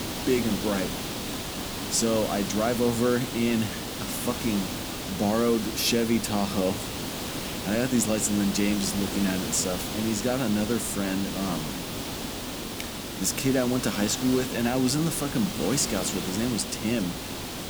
big and bright. So I drive over in a fucking borrowed Chevy Tahoe. And I got these lights, and then James is looking at it and stuff. And he's got another friend, um, this kid I went to high school with, and I was in the fucking Boy Scouts with. His name was Tim.